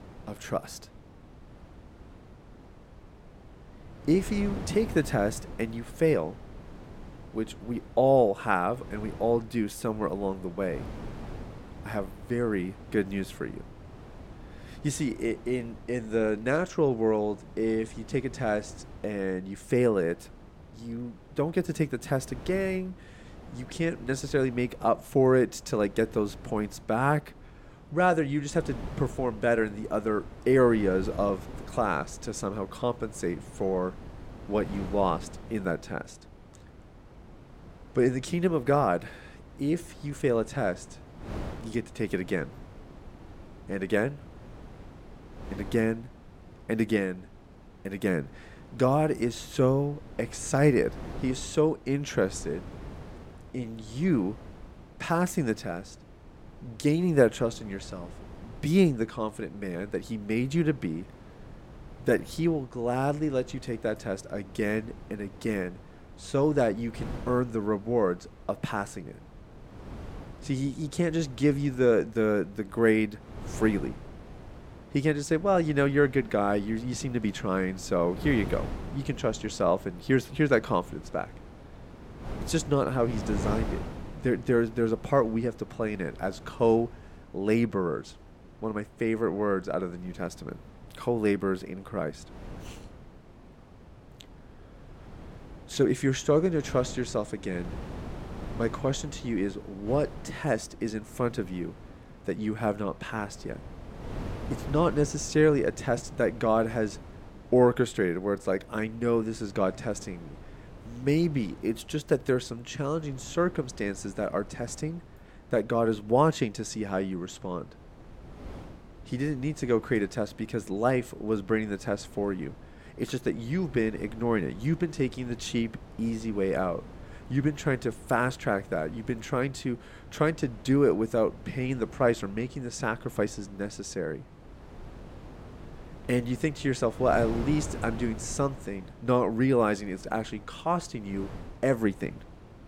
of trust. If you take the test and you fail, which we all have and we all do somewhere along the way, I have very good news for you. You see, in, in the natural world, if you take a test and you fail it, you don't get to take the test again. You can't necessarily make up for it to like get those points back. Rather, you just have to perform better in the other areas of the class to somehow compensate for what you lost in that test. But in the kingdom of God, if you fail a test, you get to take it again. And again and again and again and again. God is so excited. He is so interested. In you passing the test, gaining that trust in yourself, being the confident man that he made you to be, that he will gladly let you take that test again and again so that you can earn the rewards of passing it. See, he, he can't just give you the, the, the grade freely. He can't just say, Well, you know, you're a good guy. You, you seem to be trying. So here you go. You can trust yourself, and here's, here's that confidence back. It's just not how he's designed it. There, there's, there's a part we have to play in it as co laborers. One of my favorite words out of the New Testament co laborers in Christ. So if you're struggling to trust yourself again, my question to you is what test is in front of you that you have not passed yet? It's not necessarily a test that God has orchestrated where it's like, I know this is God testing me. Maybe it's just that there's some challenging circumstances that are testing that God is watching to see how you respond. He didn't need to go create a test because life was bringing the test for you. It's just that you've been ignoring it. You've been taking the cheap easy way out. You've been trying to fast track that. You've been trying to trying to do it without paying the price or making the sacrifices necessary. And you think to yourself, well, at least I'm doing something, not realizing it's actually costing you everything.